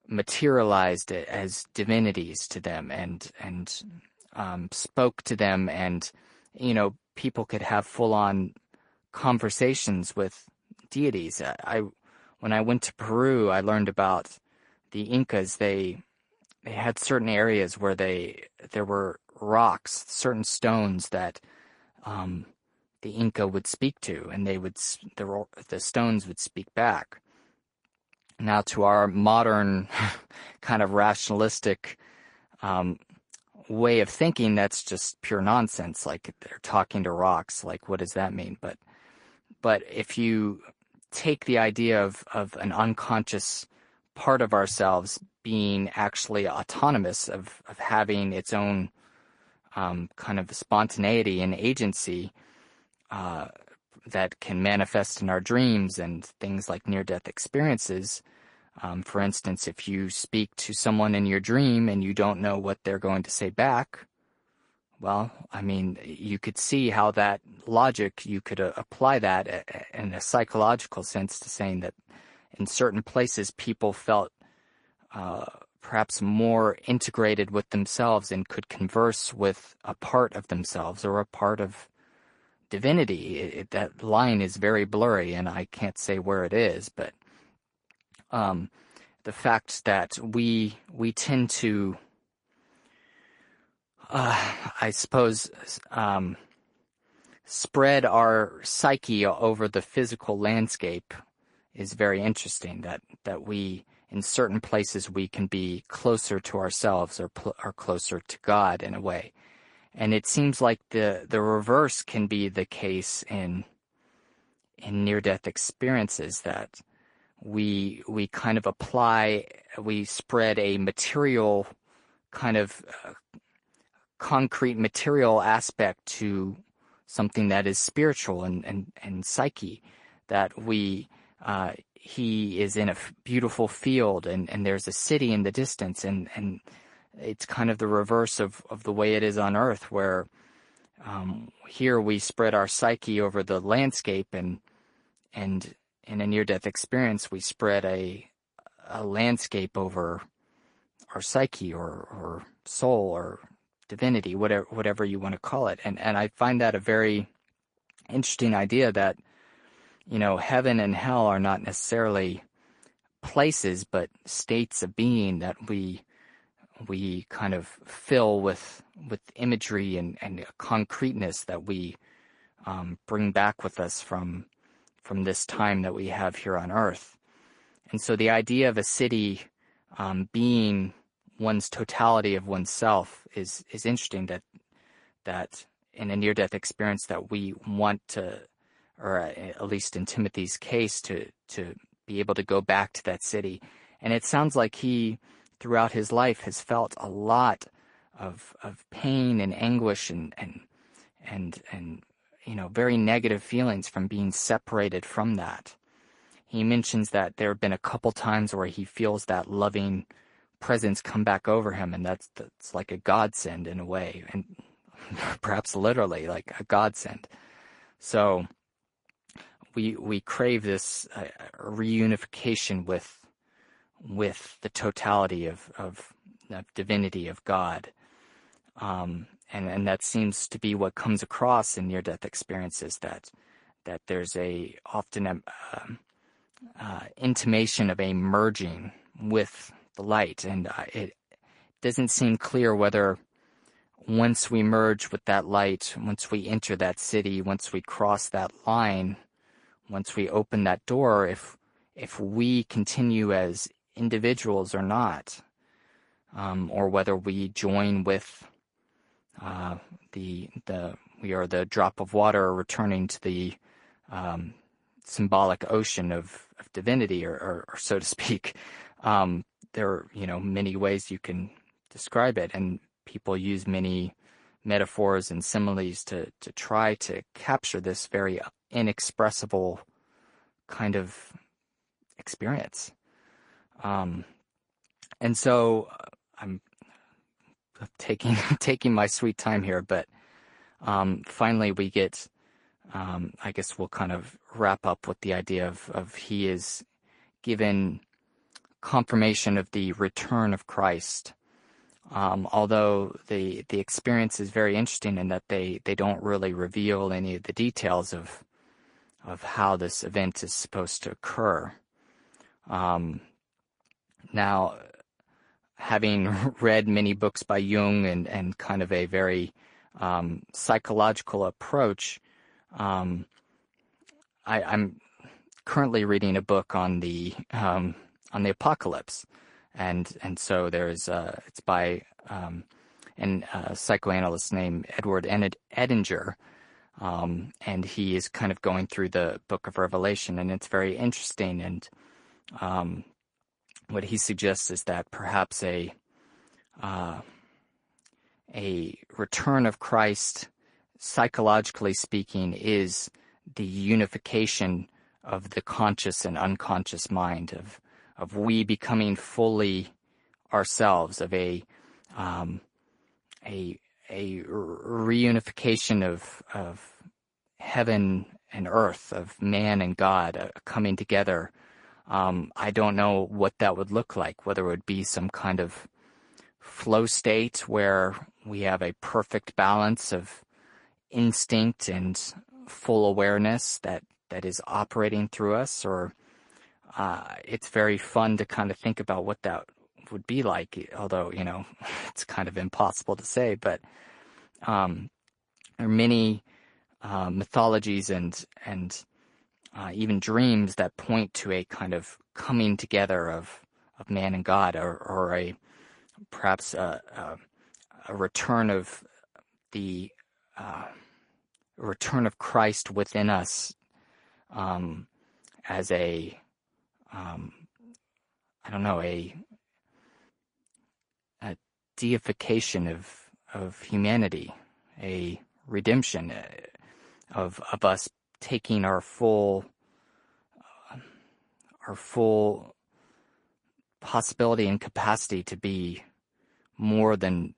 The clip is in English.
materialized as divinities to them, and and um, spoke to them. And you know, people could have full on conversations with deities. I, when I went to Peru, I learned about the Incas. They they had certain areas where they there were rocks, certain stones that um, the Inca would speak to, and they would the the stones would speak back. Now, to our modern kind of rationalistic um, way of thinking, that's just pure nonsense. Like they're talking to rocks. Like what does that mean? But but if you take the idea of, of an unconscious part of ourselves. Being actually autonomous, of, of having its own um, kind of spontaneity and agency uh, that can manifest in our dreams and things like near death experiences. Um, for instance, if you speak to someone in your dream and you don't know what they're going to say back, well, I mean, you could see how that logic, you could uh, apply that in a psychological sense to saying that in certain places people felt. Uh, perhaps more integrated with themselves and could converse with a part of themselves or a part of divinity. It, it, that line is very blurry, and I can't say where it is. But um, the fact that we we tend to, uh, I suppose, um, spread our psyche over the physical landscape is very interesting. that, that we. In certain places, we can be closer to ourselves or, pl- or closer to God in a way. And it seems like the the reverse can be the case in in near death experiences that we we kind of apply, we spread a material kind of uh, concrete material aspect to something that is spiritual and and, and psyche that we. Uh, he is in a f- beautiful field, and, and there's a city in the distance, and, and it's kind of the reverse of, of the way it is on Earth, where um, here we spread our psyche over the landscape, and and in a near death experience we spread a a landscape over our psyche or or soul or divinity, whatever whatever you want to call it, and and I find that a very interesting idea that. You know, heaven and hell are not necessarily places, but states of being that we we kind of fill with with imagery and, and concreteness that we um, bring back with us from from this time that we have here on earth. And so, the idea of a city um, being one's totality of oneself is is interesting. That that in a near death experience, that we want to. Or at least in Timothy's case, to to be able to go back to that city, and it sounds like he, throughout his life, has felt a lot of of pain and anguish and and and and you know very negative feelings from being separated from that. He mentions that there have been a couple times where he feels that loving presence come back over him, and that's that's like a godsend in a way, and perhaps literally like a godsend. So. We, we crave this uh, reunification with, with the totality of, of, of divinity, of God. Um, and, and that seems to be what comes across in near death experiences that, that there's a often an um, uh, intimation of a merging with the light. And uh, it doesn't seem clear whether once we merge with that light, once we enter that city, once we cross that line, once we open that door, if if we continue as individuals or not, um, or whether we join with uh, the the we are the drop of water returning to the um, symbolic ocean of, of divinity, or, or, or so to speak, um, there are you know many ways you can describe it, and people use many metaphors and similes to to try to capture this very inexpressible kind of experience um, and so I'm, I'm taking taking my sweet time here but um, finally we get um, I guess we'll kind of wrap up with the idea of, of he is given confirmation of the return of Christ um, although the the experience is very interesting in that they they don't really reveal any of the details of of how this event is supposed to occur. Um, now, having read many books by Jung and and kind of a very um, psychological approach, um, I, I'm currently reading a book on the um, on the apocalypse, and and so there is uh, it's by um, an uh, psychoanalyst named Edward Edinger. Um, and he is kind of going through the book of Revelation and it's very interesting and um, what he suggests is that perhaps a uh, a return of Christ psychologically speaking is the unification of the conscious and unconscious mind of of we becoming fully ourselves of a um, a a reunification of, of heaven and earth, of man and God, uh, coming together. Um, I don't know what that would look like. Whether it would be some kind of flow state where we have a perfect balance of instinct and full awareness that that is operating through us, or uh, it's very fun to kind of think about what that. Would be like, although you know, it's kind of impossible to say. But um, there are many uh, mythologies and and uh, even dreams that point to a kind of coming together of of man and God, or or a perhaps a a, a return of the uh, return of Christ within us um, as a um, I don't know a deification of of humanity, a redemption of, of us taking our full uh, our full possibility and capacity to be more than